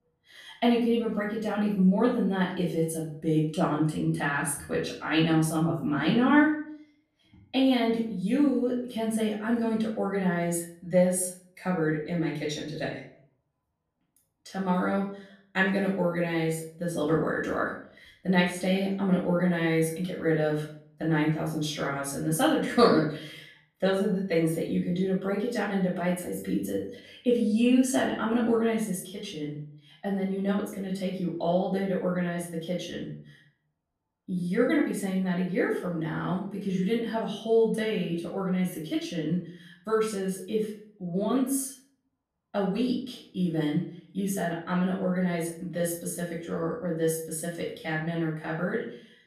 And you can even break it down even more than that if it's a big, daunting task, which I know some of mine are. And you can say, I'm going to organize this cupboard in my kitchen today. Tomorrow, I'm going to organize the silverware drawer. The next day, I'm going to organize and get rid of the 9,000 straws in this other drawer. Those are the things that you can do to break it down into bite sized pizzas. If you said, I'm going to organize this kitchen, and then you know it's going to take you all day to organize the kitchen. You're going to be saying that a year from now because you didn't have a whole day to organize the kitchen, versus if once a week, even you said, I'm going to organize this specific drawer or this specific cabinet or cupboard,